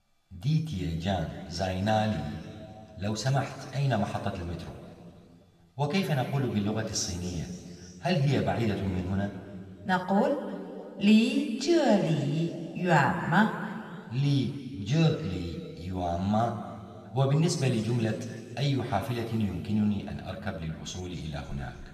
دي تي جان زاي نالي دي تي جان لو سمحت أين محطة المترو؟ وكيف نقول باللغة الصينية هل هي بعيدة من هنا؟ نقول لي جولي مَا. لي جولي يواما وبالنسبة لجملة أي حافلة يمكنني أن أركب للوصول إلى هناك؟